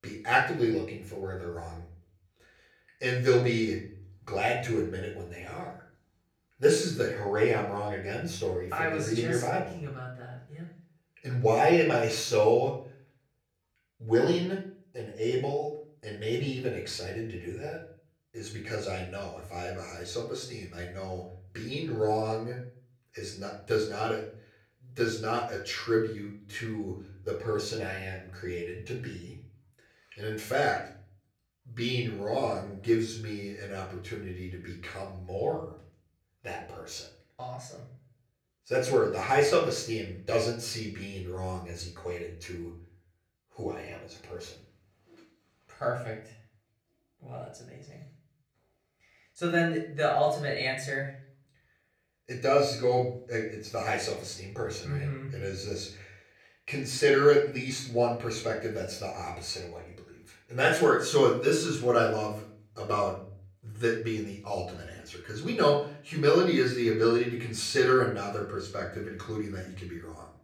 be actively looking for where they're wrong and they'll be glad to admit it when they are. This is the hooray, I'm wrong again story from the reading your Bible. I was just thinking about that. Yeah. And why am I so willing and able? And maybe even excited to do that is because I know if I have a high self esteem, I know being wrong is not does not does not attribute to the person I am created to be. And in fact, being wrong gives me an opportunity to become more that person. Awesome. So that's where the high self esteem doesn't see being wrong as equated to who I am as a person. Perfect. Well, that's amazing. So then the ultimate answer? It does go, it's the high self esteem person, mm-hmm. right? It is this consider at least one perspective that's the opposite of what you believe. And that's where, so this is what I love about that being the ultimate answer. Because we know humility is the ability to consider another perspective, including that you could be wrong.